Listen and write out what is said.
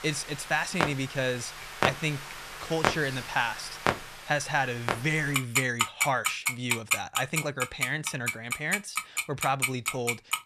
it's it's fascinating because i think culture in the past has had a very very harsh view of that i think like our parents and our grandparents were probably told